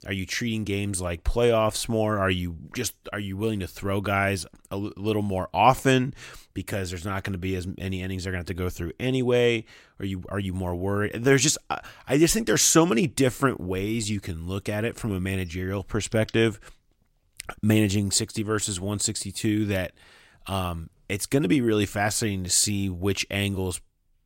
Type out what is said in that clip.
are you treating games like playoffs more are you just are you willing to throw guys a l- little more often because there's not going to be as many innings they're going to go through anyway are you are you more worried there's just i just think there's so many different ways you can look at it from a managerial perspective managing 60 versus 162 that um it's going to be really fascinating to see which angles